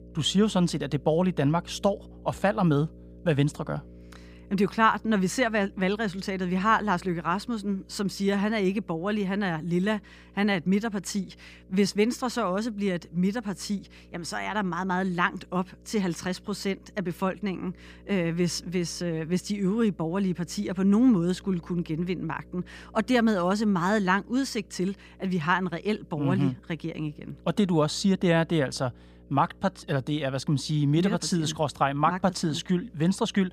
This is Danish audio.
du siger jo sådan set, at det borgerlige Danmark står og falder med, hvad Venstre gør og det er jo klart når vi ser valgresultatet, at vi har Lars Løkke Rasmussen som siger at han er ikke borgerlig han er lilla han er et midterparti hvis venstre så også bliver et midterparti jamen så er der meget meget langt op til 50% procent af befolkningen hvis hvis hvis de øvrige borgerlige partier på nogen måde skulle kunne genvinde magten og dermed også meget lang udsigt til at vi har en reel borgerlig mm-hmm. regering igen og det du også siger det er det er altså magtpart eller det er, hvad skal man sige, midterpartiets magtpartiets skyld, venstre skyld,